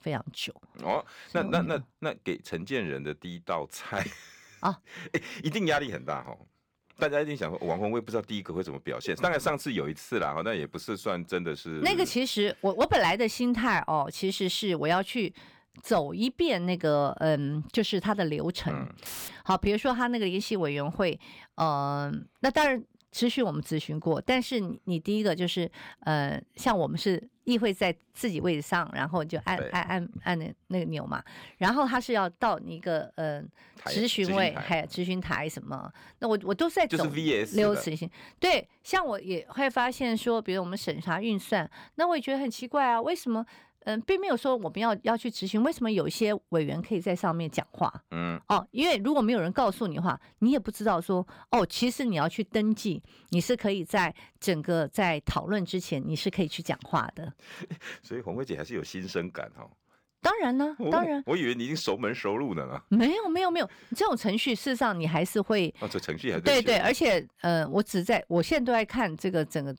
非常久。哦，那那那那,那给承建人的第一道菜啊 、欸，一定压力很大哈、哦。大家一定想，王红也不知道第一个会怎么表现。嗯、当然上次有一次啦，哈，那也不是算真的是。那个其实我我本来的心态哦，其实是我要去走一遍那个嗯，就是他的流程。嗯、好，比如说他那个联系委员会，嗯、呃，那当然。咨询我们咨询过，但是你你第一个就是呃，像我们是议会，在自己位置上，然后就按按按按那那个钮嘛，然后他是要到你一个呃，咨询位还有咨询台什么，那我我都在走有咨询，对，像我也会发现说，比如我们审查运算，那我也觉得很奇怪啊，为什么？嗯、呃，并没有说我们要要去执行。为什么有一些委员可以在上面讲话？嗯，哦，因为如果没有人告诉你的话，你也不知道说哦，其实你要去登记，你是可以在整个在讨论之前，你是可以去讲话的。所以红慧姐还是有新生感哈、哦。当然呢，当然我。我以为你已经熟门熟路的了。没有，没有，没有。这种程序，事实上你还是会。哦这程序还是對,对对。而且，呃，我只在我现在都在看这个整个